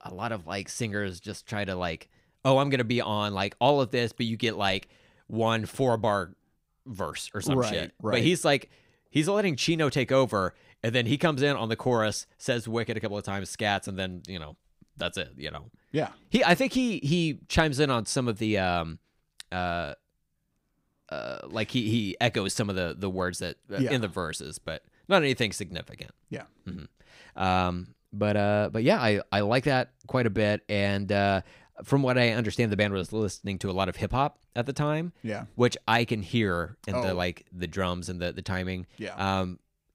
a lot of like singers just try to like, oh, I'm gonna be on like all of this, but you get like one four bar verse or some right, shit. Right. But he's like, he's letting Chino take over, and then he comes in on the chorus, says wicked a couple of times, scats, and then you know, that's it. You know, yeah. He, I think he he chimes in on some of the um uh. Uh, like he, he echoes some of the, the words that uh, yeah. in the verses, but not anything significant. Yeah. Mm-hmm. Um. But uh. But yeah, I, I like that quite a bit. And uh, from what I understand, the band was listening to a lot of hip hop at the time. Yeah. Which I can hear in oh. the like the drums and the, the timing.